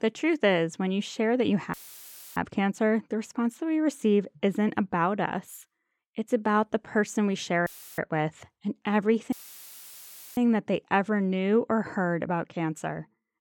truth is, when you share that you have cancer, the response that we receive isn't about us. It's about the person we share it with and everything that they ever knew or heard about cancer.